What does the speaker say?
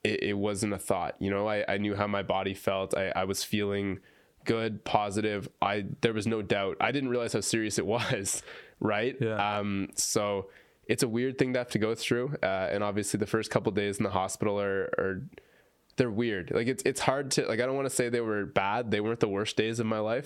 it wasn't a thought. You know, I, I knew how my body felt. I, I was feeling good, positive. I there was no doubt. I didn't realize how serious it was, right? Yeah. Um so it's a weird thing to have to go through. Uh, and obviously the first couple of days in the hospital are are they're weird. Like it's it's hard to like I don't want to say they were bad. They weren't the worst days of my